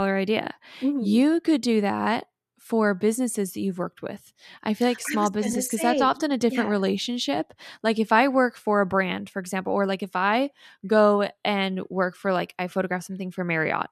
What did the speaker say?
idea. Mm. You could do that. For businesses that you've worked with, I feel like small businesses, because that's often a different yeah. relationship. Like if I work for a brand, for example, or like if I go and work for, like, I photograph something for Marriott,